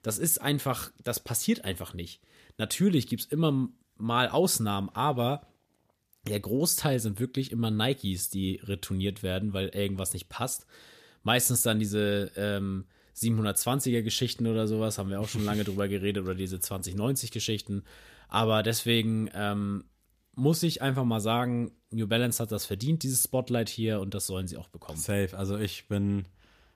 Das ist einfach, das passiert einfach nicht. Natürlich gibt es immer m- mal Ausnahmen, aber der Großteil sind wirklich immer Nikes, die retourniert werden, weil irgendwas nicht passt. Meistens dann diese ähm, 720er Geschichten oder sowas, haben wir auch schon lange drüber geredet, oder diese 2090-Geschichten. Aber deswegen ähm, muss ich einfach mal sagen, New Balance hat das verdient, dieses Spotlight hier, und das sollen sie auch bekommen. Safe. Also ich bin